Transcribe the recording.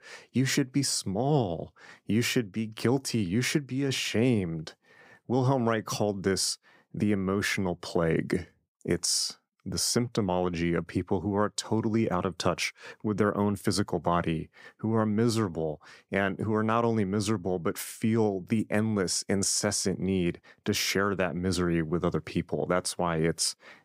you should be small, you should be guilty, you should be ashamed wilhelm reich called this the emotional plague. it's the symptomology of people who are totally out of touch with their own physical body, who are miserable, and who are not only miserable but feel the endless, incessant need to share that misery with other people. that's why it's